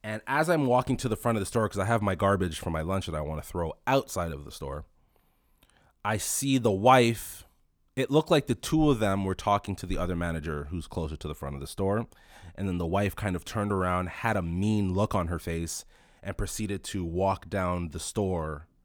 and as i'm walking to the front of the store because i have my garbage for my lunch that i want to throw outside of the store i see the wife it looked like the two of them were talking to the other manager who's closer to the front of the store and then the wife kind of turned around had a mean look on her face and proceeded to walk down the store